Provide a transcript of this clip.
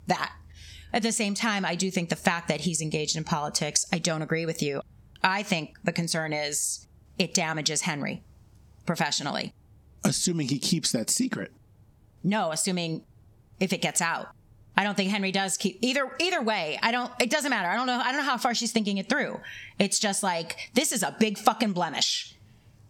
that. At the same time, I do think the fact that he's engaged in politics, I don't agree with you. I think the concern is. It damages Henry, professionally. Assuming he keeps that secret. No, assuming if it gets out, I don't think Henry does keep either. Either way, I don't. It doesn't matter. I don't know. I don't know how far she's thinking it through. It's just like this is a big fucking blemish